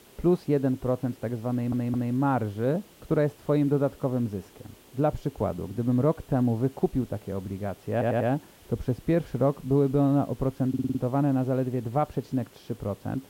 Plus 1% tzw. marży, która jest Twoim dodatkowym zyskiem. Dla przykładu, gdybym rok temu wykupił takie obligacje, to przez pierwszy rok byłyby one oprocentowane na zaledwie